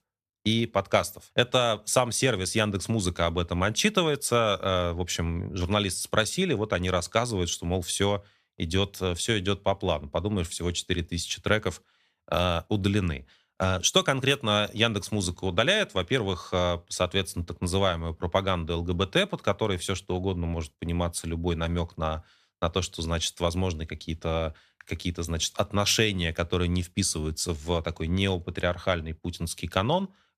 и подкастов. Это сам сервис «Яндекс.Музыка» об этом отчитывается. Э, в общем, журналисты спросили, вот они рассказывают, что, мол, все идет, все идет по плану. Подумаешь, всего 4000 треков э, удалены. Что конкретно Яндекс Музыка удаляет? Во-первых, соответственно, так называемую пропаганду ЛГБТ, под которой все что угодно может пониматься любой намек на, на то, что, значит, возможны какие-то, какие-то значит, отношения, которые не вписываются в такой неопатриархальный путинский канон